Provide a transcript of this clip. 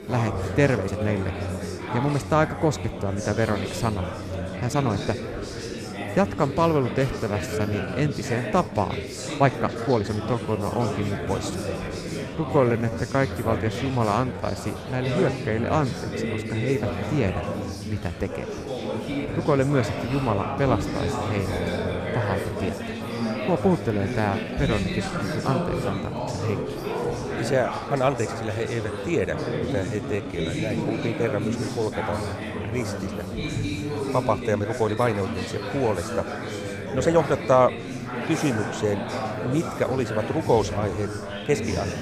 lähetti terveiset meille. Ja mun mielestä aika koskettaa, mitä Veronik sanoo. Hän sanoi, että jatkan palvelutehtävässäni entiseen tapaan, vaikka puolisoni Tokono onkin nyt poissa. Rukoilen, että kaikki valtias Jumala antaisi näille hyökkäjille anteeksi, koska he eivät tiedä, mitä tekevät. Rukoilen myös, että Jumala pelastaisi heidät pahalta tieltä. Mua puhuttelee tämä Veronikin niin kuin anteeksi antamuksen henki. Isä, anna anteeksi, sillä he eivät tiedä, mitä he tekevät. Näin kuultiin kerran myöskin kolkataan ristillä. Hmm. Vapahtajamme rukoili vainojensa puolesta. No se johdattaa kysymykseen, mitkä olisivat rukousaiheet,